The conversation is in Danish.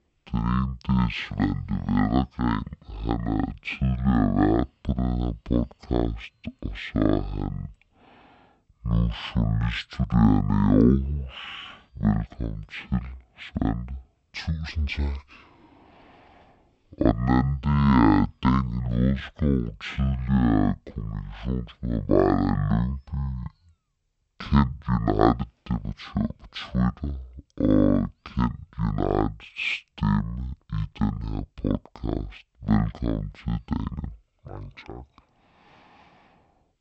Den ene, det er Svante Vettergren. Han er tidligere vært på den her podcast, og så er han nu journaliststuderende i Aarhus. Velkommen til, Svante. Tusind tak. Og den anden, det er Daniel Vodskov, tidligere kommunikationsmedarbejder i Lyngby. Kendt United-departør på Twitter, og kendt United-stemme i den her podcast. Velkommen til, Daniel. Mange tak.